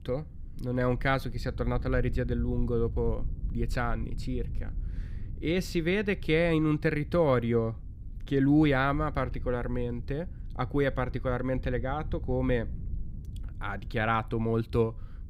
non è un caso che sia tornato alla regia del Lungo dopo dieci anni, circa. E si vede che è in un territorio che lui ama particolarmente, a cui è particolarmente legato, come ha dichiarato molto